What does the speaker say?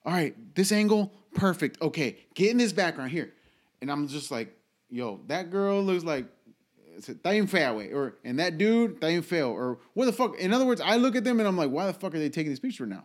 all right, this angle, perfect, okay, get in this background, here, and I'm just like, yo, that girl looks like, that ain't fair way, or, and that dude, that ain't fail or, what the fuck, in other words, I look at them, and I'm like, why the fuck are they taking this picture now,